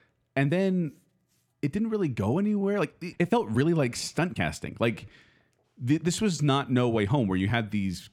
And then it didn't really go anywhere. Like it felt really like stunt casting. Like th- this was not No Way Home, where you had these